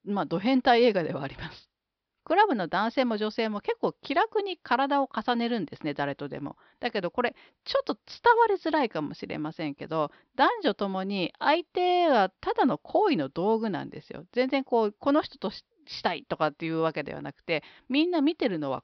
まあド変態映画ではありますクラブの男性も女性も結構気楽に体を重ねるんですね、誰とでも。だけどこれ、ちょっと伝わりづらいかもしれませんけど、男女ともに相手はただの行為の道具なんですよ。全然こう、この人とし,したいとかっていうわけではなくて、みんな見てるのは